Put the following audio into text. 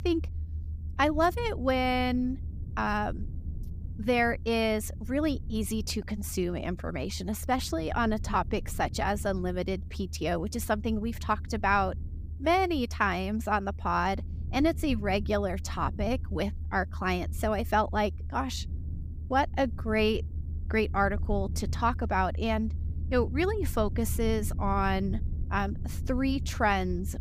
think i love it when um there is really easy to consume information especially on a topic such as unlimited pto which is something we've talked about many times on the pod and it's a regular topic with our clients so i felt like gosh what a great great article to talk about and you know it really focuses on um, three trends